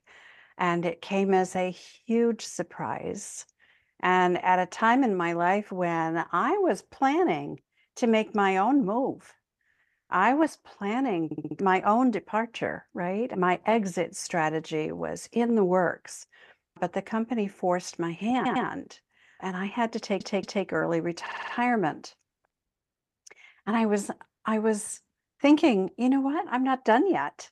and it came as a huge surprise. And at a time in my life when I was planning to make my own move, I was planning my own departure, right? My exit strategy was in the works, but the company forced my hand, and I had to take early retirement. And I was, I was thinking, you know what? I'm not done yet